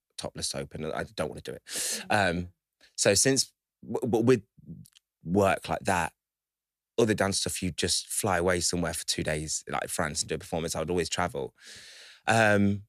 Topless open. I don't want to do it. Um, so since w- w- with work like that, other dance stuff, you just fly away somewhere for two days, like France and do a performance. I would always travel. Um,